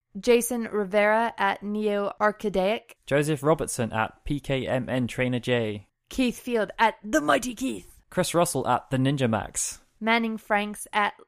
Jason Rivera at Neo Arcadaic. Joseph Robertson at PKMN Trainer J. Keith Field at The Mighty Keith. Chris Russell at The Ninja Max. Manning Franks at